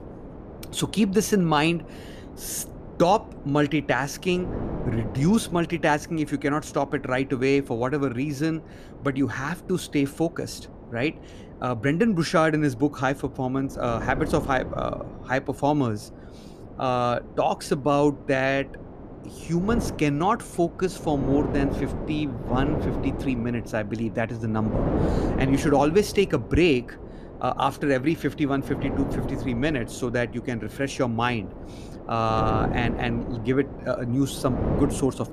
so keep this in mind stop multitasking reduce multitasking if you cannot stop it right away for whatever reason but you have to stay focused right uh, brendan bouchard in his book high performance uh, habits of high, uh, high performers uh, talks about that humans cannot focus for more than 51 53 minutes i believe that is the number and you should always take a break uh, after every 51 52 53 minutes so that you can refresh your mind uh, and, and give it a new some good source of